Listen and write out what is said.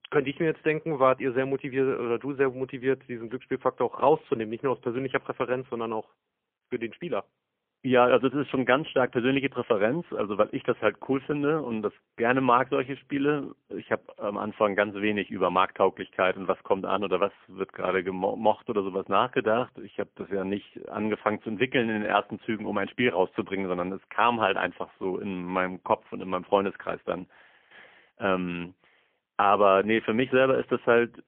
könnte ich mir jetzt denken, wart ihr sehr motiviert oder du sehr motiviert, diesen Glücksspielfaktor auch rauszunehmen, nicht nur aus persönlicher Präferenz, sondern auch für den Spieler. Ja, also das ist schon ganz stark persönliche Präferenz, also weil ich das halt cool finde und das gerne mag, solche Spiele. Ich habe am Anfang ganz wenig über Marktauglichkeit und was kommt an oder was wird gerade gemocht oder sowas nachgedacht. Ich habe das ja nicht angefangen zu entwickeln in den ersten Zügen, um ein Spiel rauszubringen, sondern es kam halt einfach so in meinem Kopf und in meinem Freundeskreis dann. Ähm, aber nee, für mich selber ist das halt...